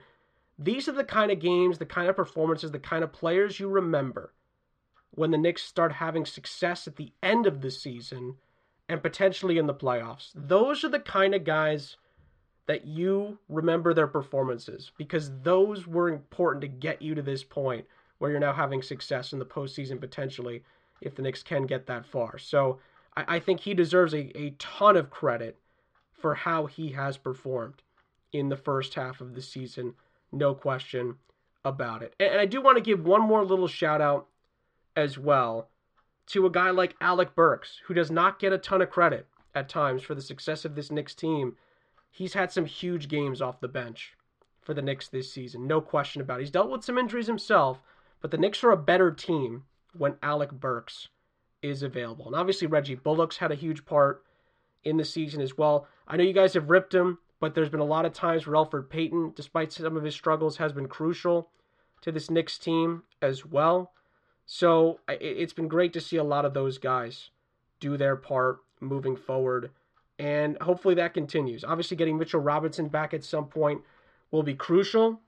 These are the kind of games, the kind of performances, the kind of players you remember when the Knicks start having success at the end of the season and potentially in the playoffs. Those are the kind of guys that you remember their performances because those were important to get you to this point where you're now having success in the postseason potentially if the Knicks can get that far. So I think he deserves a ton of credit for how he has performed in the first half of the season. No question about it. And I do want to give one more little shout out as well to a guy like Alec Burks, who does not get a ton of credit at times for the success of this Knicks team. He's had some huge games off the bench for the Knicks this season. No question about it. He's dealt with some injuries himself, but the Knicks are a better team when Alec Burks is available. And obviously, Reggie Bullock's had a huge part in the season as well. I know you guys have ripped him. But there's been a lot of times where Alfred Payton, despite some of his struggles, has been crucial to this Knicks team as well. So it's been great to see a lot of those guys do their part moving forward. And hopefully that continues. Obviously, getting Mitchell Robinson back at some point will be crucial